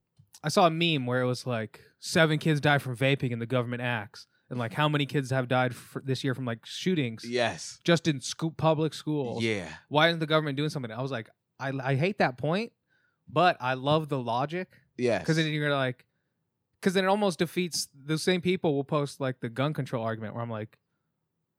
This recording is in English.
I saw a meme where it was like seven kids die from vaping and the government acts, and like how many kids have died this year from like shootings? Yes. Just in school, public school. Yeah. Why isn't the government doing something? I was like, I, I hate that point, but I love the logic. yes Because then you're like, because then it almost defeats the same people will post like the gun control argument where I'm like,